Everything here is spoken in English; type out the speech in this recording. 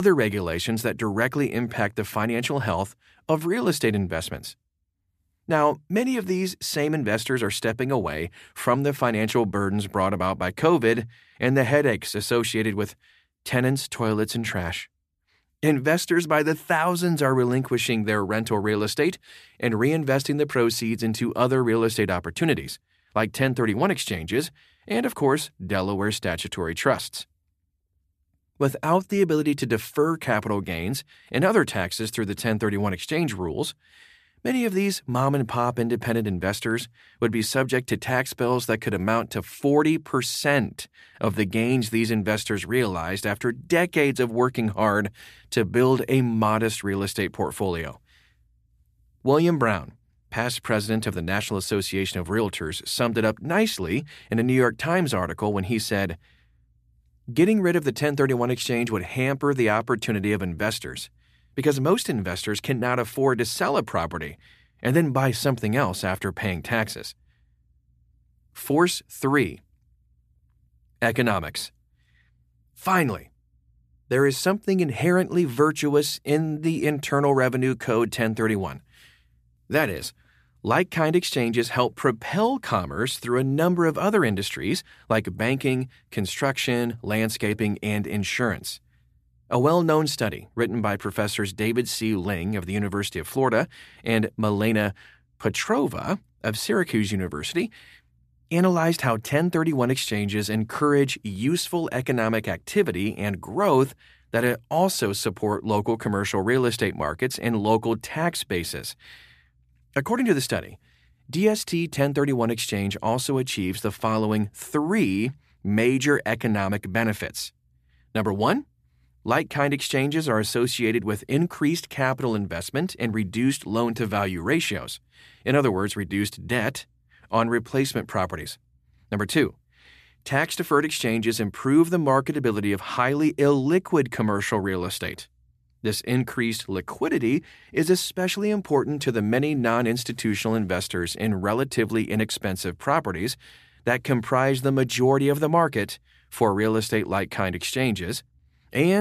regulations that directly impact the financial health of real estate investments. Now, many of these same investors are stepping away from the financial burdens brought about by COVID and the headaches associated with tenants, toilets, and trash. Investors by the thousands are relinquishing their rental real estate and reinvesting the proceeds into other real estate opportunities, like 1031 exchanges and, of course, Delaware statutory trusts. Without the ability to defer capital gains and other taxes through the 1031 exchange rules, Many of these mom and pop independent investors would be subject to tax bills that could amount to 40% of the gains these investors realized after decades of working hard to build a modest real estate portfolio. William Brown, past president of the National Association of Realtors, summed it up nicely in a New York Times article when he said Getting rid of the 1031 exchange would hamper the opportunity of investors. Because most investors cannot afford to sell a property and then buy something else after paying taxes. Force 3 Economics Finally, there is something inherently virtuous in the Internal Revenue Code 1031. That is, like kind exchanges help propel commerce through a number of other industries like banking, construction, landscaping, and insurance a well-known study written by professors david c ling of the university of florida and melena petrova of syracuse university analyzed how 1031 exchanges encourage useful economic activity and growth that also support local commercial real estate markets and local tax bases according to the study dst 1031 exchange also achieves the following three major economic benefits number one like-kind exchanges are associated with increased capital investment and reduced loan-to-value ratios, in other words, reduced debt on replacement properties. Number 2. Tax-deferred exchanges improve the marketability of highly illiquid commercial real estate. This increased liquidity is especially important to the many non-institutional investors in relatively inexpensive properties that comprise the majority of the market for real estate like-kind exchanges